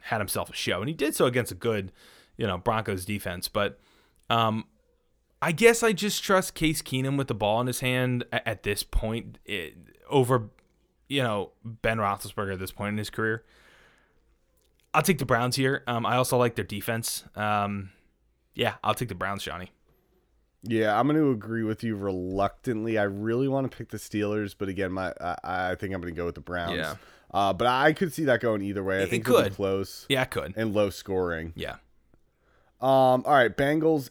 had himself a show and he did so against a good you know broncos defense but um i guess i just trust case keenan with the ball in his hand at this point it, over you know ben roethlisberger at this point in his career i'll take the browns here um i also like their defense um yeah i'll take the browns Johnny. Yeah, I'm gonna agree with you reluctantly. I really wanna pick the Steelers, but again, my I, I think I'm gonna go with the Browns. Yeah. Uh but I could see that going either way. I it, think it could close. Yeah, I could. And low scoring. Yeah. Um all right, Bengals